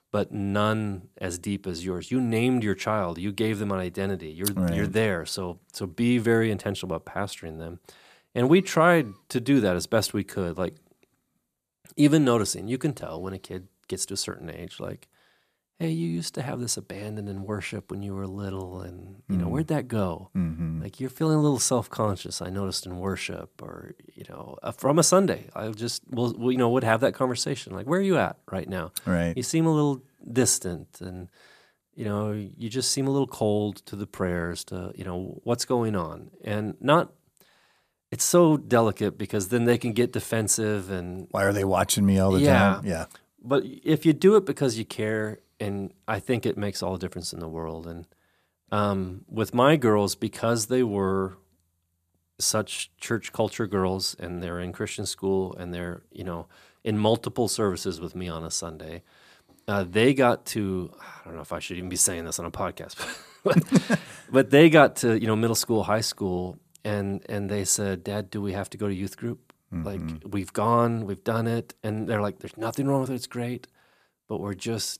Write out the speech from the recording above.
but none as deep as yours you named your child you gave them an identity you're right. you're there so so be very intentional about pastoring them and we tried to do that as best we could like even noticing you can tell when a kid gets to a certain age like Hey, you used to have this abandon in worship when you were little, and you know mm-hmm. where'd that go? Mm-hmm. Like you're feeling a little self-conscious, I noticed in worship, or you know, from a Sunday. I just we'll, we, you know, would have that conversation. Like, where are you at right now? Right, you seem a little distant, and you know, you just seem a little cold to the prayers. To you know, what's going on? And not, it's so delicate because then they can get defensive. And why are they watching me all the yeah. time? Yeah, but if you do it because you care. And I think it makes all the difference in the world. And um, with my girls, because they were such church culture girls and they're in Christian school and they're, you know, in multiple services with me on a Sunday, uh, they got to, I don't know if I should even be saying this on a podcast, but, but they got to, you know, middle school, high school, and, and they said, Dad, do we have to go to youth group? Mm-hmm. Like, we've gone, we've done it. And they're like, There's nothing wrong with it. It's great. But we're just,